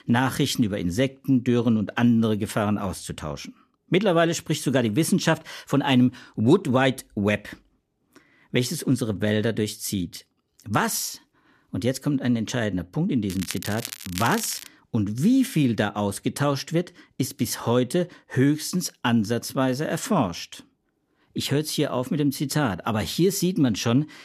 Nachrichten über Insekten, Dürren und andere Gefahren auszutauschen. Mittlerweile spricht sogar die Wissenschaft von einem Wood-White-Web, welches unsere Wälder durchzieht. Was, und jetzt kommt ein entscheidender Punkt in diesem Zitat, was und wie viel da ausgetauscht wird, ist bis heute höchstens ansatzweise erforscht. Ich höre es hier auf mit dem Zitat, aber hier sieht man schon,